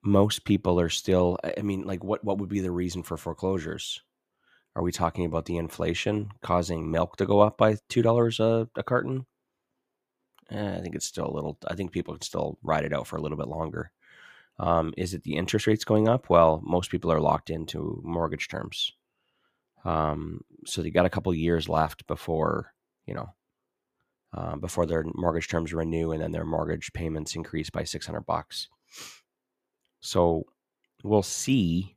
Most people are still, I mean, like, what, what would be the reason for foreclosures? Are we talking about the inflation causing milk to go up by $2 a, a carton? Eh, I think it's still a little, I think people can still ride it out for a little bit longer. Um, is it the interest rates going up? Well, most people are locked into mortgage terms. Um, so they got a couple years left before, you know, uh, before their mortgage terms renew and then their mortgage payments increase by 600 bucks so we'll see